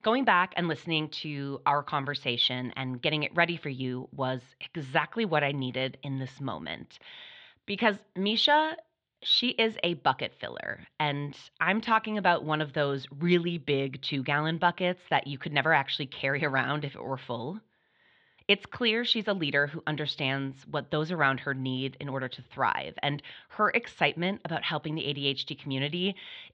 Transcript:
Going back and listening to our conversation and getting it ready for you was exactly what I needed in this moment because Misha. She is a bucket filler and I'm talking about one of those really big 2 gallon buckets that you could never actually carry around if it were full. It's clear she's a leader who understands what those around her need in order to thrive and her excitement about helping the ADHD community,